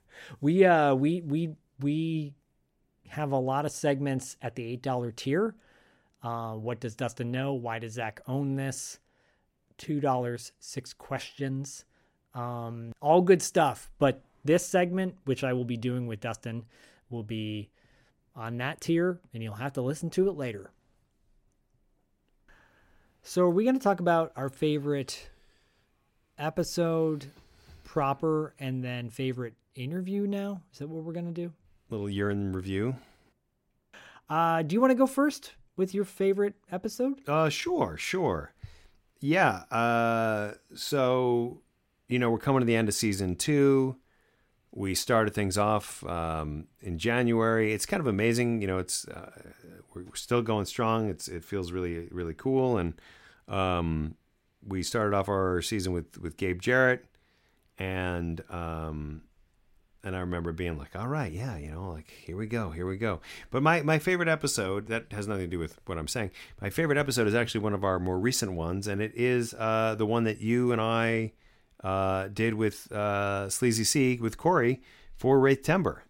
we uh, we we we have a lot of segments at the eight dollar tier. Uh, what does Dustin know? Why does Zach own this? two dollars, six questions um, all good stuff, but this segment, which I will be doing with Dustin will be on that tier and you'll have to listen to it later. So are we gonna talk about our favorite episode proper and then favorite interview now. Is that what we're gonna do? little urine review. Uh, do you want to go first with your favorite episode? uh sure, sure. Yeah, Uh so you know we're coming to the end of season two. We started things off um, in January. It's kind of amazing, you know. It's uh, we're still going strong. It's it feels really really cool, and um, we started off our season with with Gabe Jarrett and. Um, and I remember being like, "All right, yeah, you know, like here we go, here we go." But my, my favorite episode that has nothing to do with what I'm saying. My favorite episode is actually one of our more recent ones, and it is uh, the one that you and I uh, did with uh, Sleazy C with Corey for Wraith Timber.